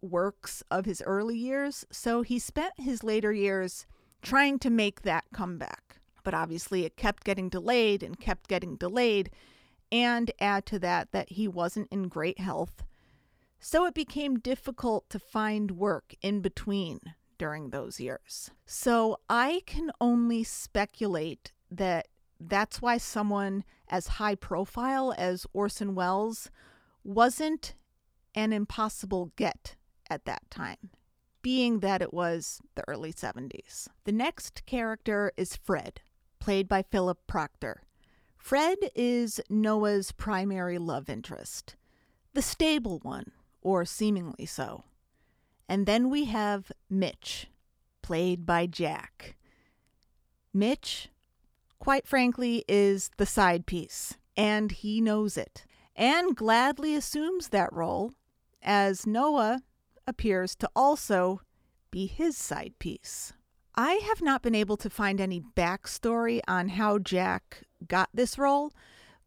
works of his early years so he spent his later years trying to make that comeback but obviously it kept getting delayed and kept getting delayed and add to that that he wasn't in great health so it became difficult to find work in between during those years so i can only speculate that that's why someone as high profile as Orson Welles wasn't an impossible get at that time, being that it was the early 70s. The next character is Fred, played by Philip Proctor. Fred is Noah's primary love interest, the stable one, or seemingly so. And then we have Mitch, played by Jack. Mitch quite frankly is the side piece and he knows it and gladly assumes that role as noah appears to also be his side piece i have not been able to find any backstory on how jack got this role